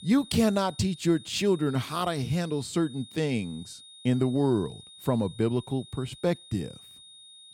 you cannot teach your children how to handle certain things. In the world from a biblical perspective.